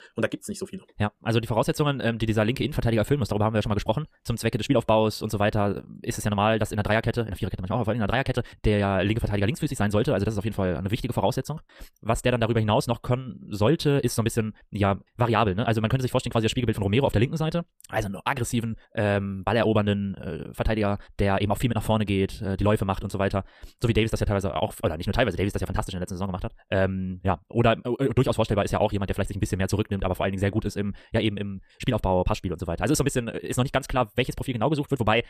und da gibt es nicht so viele. Ja, also die Voraussetzungen, ähm, die dieser linke Innenverteidiger erfüllen muss, darüber haben wir ja schon mal gesprochen. Zum Zwecke des Spielaufbaus und so weiter ist es ja normal, dass in der Dreierkette, in der Viererkette manchmal auch, aber vor allem in der Dreierkette, der ja linke Verteidiger linksfüßig sein sollte. Also das ist auf jeden Fall eine wichtige Voraussetzung. Was der dann darüber hinaus noch können sollte, ist so ein bisschen ja variabel. Ne? Also man könnte sich vorstellen, quasi das Spiegelbild von Romero auf der linken Seite. Also einen aggressiven, ähm, ballerobernden äh, Verteidiger. Der eben auch viel mit nach vorne geht, die Läufe macht und so weiter. So wie Davis, das ja teilweise auch, oder nicht nur teilweise, Davis, das ja fantastisch in der letzten Saison gemacht hat. Ähm, ja. Oder äh, durchaus vorstellbar ist ja auch jemand, der vielleicht sich ein bisschen mehr zurücknimmt, aber vor allen Dingen sehr gut ist im, ja eben im Spielaufbau, Passspiel und so weiter. Also ist so ein bisschen, ist noch nicht ganz klar, welches Profil genau gesucht wird, wobei